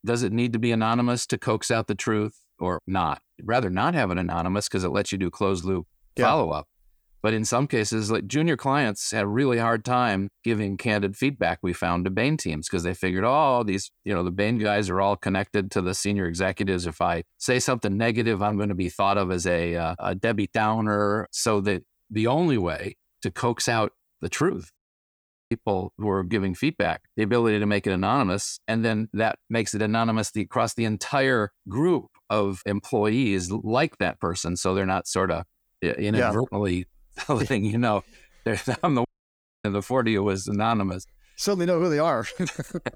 Does it need to be anonymous to coax out the truth or not? I'd rather not have an anonymous because it lets you do closed loop yeah. follow-up. But in some cases, like junior clients have a really hard time giving candid feedback, we found, to Bain teams because they figured, oh, these, you know, the Bain guys are all connected to the senior executives. If I say something negative, I'm going to be thought of as a, uh, a Debbie Downer. So that the only way to coax out the truth people who are giving feedback the ability to make it anonymous, and then that makes it anonymous across the entire group of employees. Like that person, so they're not sort of inadvertently yeah. telling you know, they're, I'm the in the forty who was anonymous. So they know who they are,